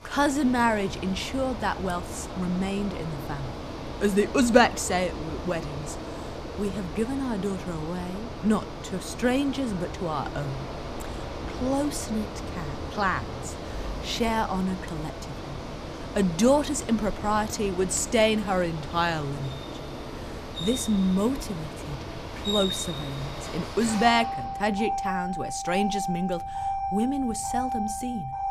Cousin marriage ensured that wealth remained in the family. As the Uzbeks say at w- weddings, we have given our daughter away, not to strangers, but to our own. Close knit ca- clans share honour collectively. A daughter's impropriety would stain her entire lineage. This motivated close surveillance. In Uzbek and Tajik towns where strangers mingled, women were seldom seen.